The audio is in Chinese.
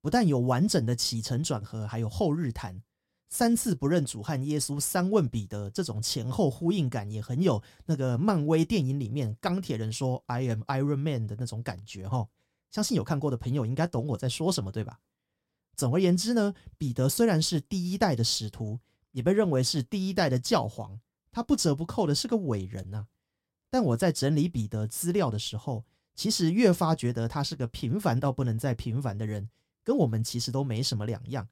不但有完整的起承转合，还有后日谈。三次不认主，和耶稣三问彼得，这种前后呼应感也很有那个漫威电影里面钢铁人说 “I am Iron Man” 的那种感觉、哦、相信有看过的朋友应该懂我在说什么，对吧？总而言之呢，彼得虽然是第一代的使徒，也被认为是第一代的教皇，他不折不扣的是个伟人啊。但我在整理彼得资料的时候，其实越发觉得他是个平凡到不能再平凡的人，跟我们其实都没什么两样